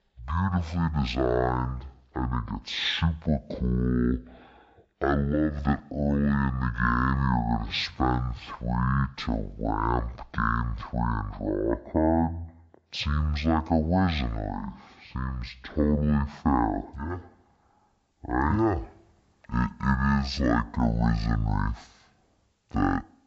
beautifully designed. I think it's super cool. I love that early in the game, you're going to spend three to ramp, gain three, and draw a card. Seems like a Risen Reef. Seems totally fair. Yeah. Right? Yeah. It is like a Risen Reef that